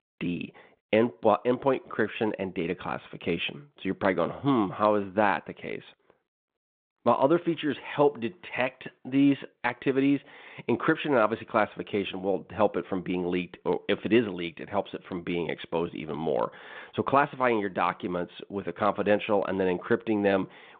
D and en- while well, endpoint encryption and data classification so you're probably going hmm how is that the case while other features help detect these activities encryption and obviously classification will help it from being leaked or if it is leaked it helps it from being exposed even more so classifying your documents with a confidential and then encrypting them